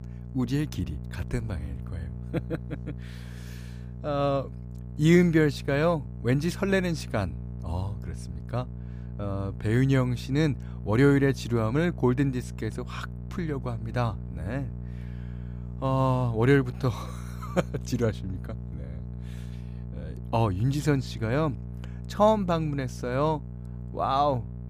우리의 길이 같은 방향일 거예요. 어, 이은별 씨가요, 왠지 설레는 시간. 어 그렇습니까? 어, 배은영 씨는 월요일의 지루함을 골든디스크에서 확 풀려고 합니다. 네. 어 월요일부터 지루하십니까? 네. 어 윤지선 씨가요, 처음 방문했어요. 와우,